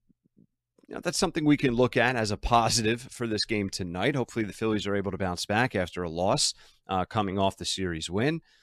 you know, that's something we can look at as a positive for this game tonight. Hopefully, the Phillies are able to bounce back after a loss, uh, coming off the series win,